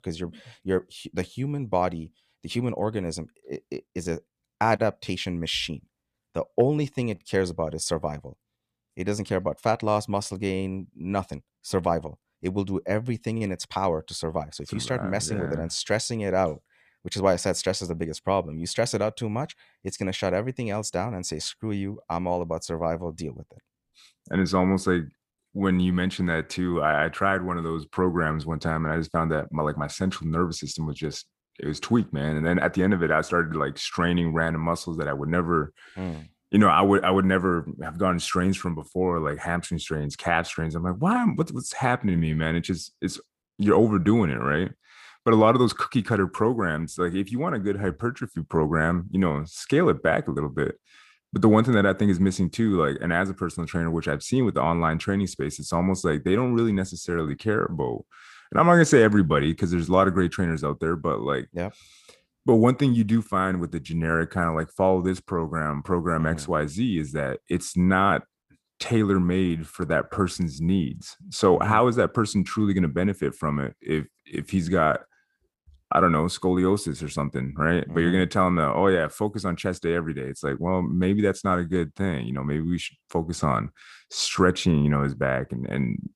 you're, you're, the human body, the human organism it, it is an adaptation machine. The only thing it cares about is survival. It doesn't care about fat loss, muscle gain, nothing. Survival. It will do everything in its power to survive. So, if See you start that, messing yeah. with it and stressing it out, which is why I said stress is the biggest problem, you stress it out too much, it's going to shut everything else down and say, screw you. I'm all about survival. Deal with it. And it's almost like when you mentioned that too. I, I tried one of those programs one time and I just found that my like my central nervous system was just it was tweaked, man. And then at the end of it, I started like straining random muscles that I would never, mm. you know, I would I would never have gotten strains from before, like hamstring strains, calf strains. I'm like, why what, what's happening to me, man? It's just it's you're overdoing it, right? But a lot of those cookie cutter programs, like if you want a good hypertrophy program, you know, scale it back a little bit but the one thing that i think is missing too like and as a personal trainer which i've seen with the online training space it's almost like they don't really necessarily care about and i'm not going to say everybody cuz there's a lot of great trainers out there but like yeah but one thing you do find with the generic kind of like follow this program program mm-hmm. xyz is that it's not tailor made for that person's needs so how is that person truly going to benefit from it if if he's got i don't know scoliosis or something right mm-hmm. but you're gonna tell them oh yeah focus on chest day every day it's like well maybe that's not a good thing you know maybe we should focus on stretching you know his back and and